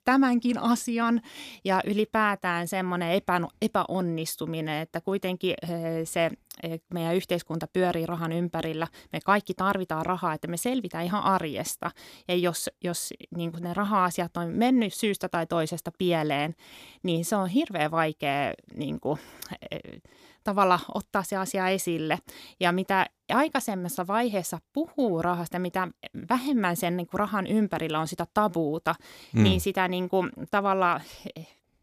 tämänkin asian ja ylipäätään semmoinen epä- epäonnistuminen, että kuitenkin eh, se meidän yhteiskunta pyörii rahan ympärillä, me kaikki tarvitaan rahaa, että me selvitään ihan arjesta ja jos, jos niinku ne raha-asiat on mennyt syystä tai toisesta pieleen, niin se on hirveän vaikea niinku, tavalla ottaa se asia esille. Ja mitä aikaisemmassa vaiheessa puhuu rahasta, mitä vähemmän sen niinku, rahan ympärillä on sitä tabuuta, mm. niin sitä niinku, tavalla